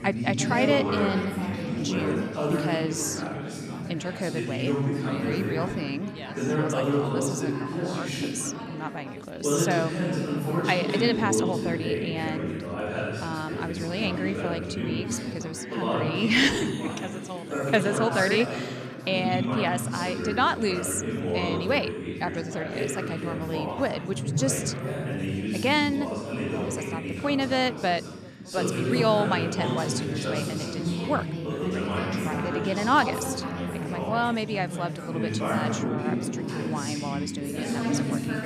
i I tried it in june because inter-covid weight very real thing yes and i was like well this isn't going to work because i'm not buying new clothes so i, I did it past a whole 30 and um, I was really angry for like two weeks because I was hungry. Because it's Whole30. Because it's, it's Whole30. And P.S., I did not lose any weight after the 30 days like I normally would, which was just, again, I realize that's not the point of it, but let's but be real, my intent was to lose weight and it didn't work. Right. Tried it again in August. Like, I'm like, well, maybe I flubbed a little bit too much or I was drinking wine while I was doing it and that sure. wasn't working.